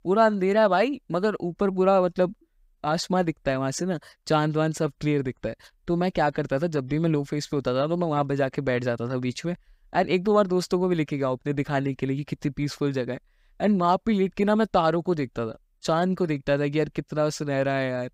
पूरा अंधेरा है भाई मगर ऊपर पूरा मतलब आसमान दिखता है वहाँ से ना चांद वानद सब क्लियर दिखता है तो मैं क्या करता था जब भी मैं लो फेज पर होता था तो मैं वहाँ पर जाके बैठ जाता था बीच में एक दो बार दोस्तों को भी लेके गया अपने दिखाने के लिए कि कितनी पीसफुल जगह है, है, यार,